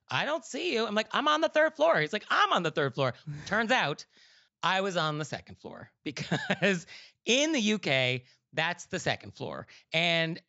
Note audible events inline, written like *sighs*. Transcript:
I don't see you. I'm like, I'm on the third floor. He's like, I'm on the third floor. *sighs* Turns out I was on the second floor because in the UK, that's the second floor. And